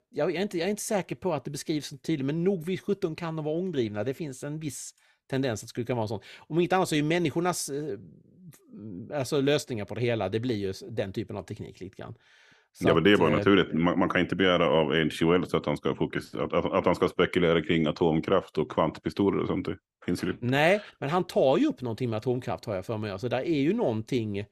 jag är inte kommit här. Jag är inte säker på att det beskrivs tydligt, men nogvis 17 kan de vara ångdrivna. Det finns en viss tendens att det skulle kunna vara sånt. Om inte annat så är ju människornas alltså, lösningar på det hela, det blir ju den typen av teknik. Lite grann. Så, ja, men det är bara naturligt. Man, man kan inte begära av en så att han, ska fokus, att, att, att han ska spekulera kring atomkraft och kvantpistoler och sånt. Finns det? Nej, men han tar ju upp någonting med atomkraft har jag för mig. Så alltså, där är ju någonting,